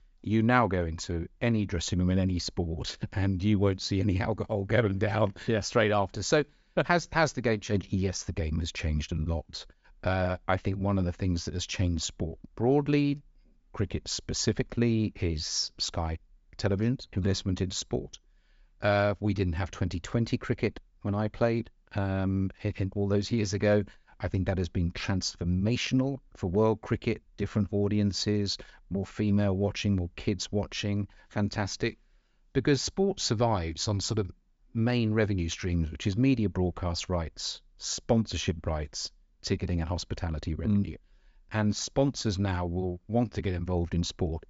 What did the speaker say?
You now go into any dressing room in any sport, and you won't see any alcohol going down yeah, straight after. So, has, has the game changed? Yes, the game has changed a lot. Uh, I think one of the things that has changed sport broadly, cricket specifically, is Sky Television's investment in sport. Uh, we didn't have 2020 cricket when I played um, all those years ago. I think that has been transformational for world cricket, different audiences, more female watching, more kids watching. Fantastic. Because sport survives on sort of main revenue streams, which is media broadcast rights, sponsorship rights, ticketing, and hospitality revenue. Mm-hmm. And sponsors now will want to get involved in sport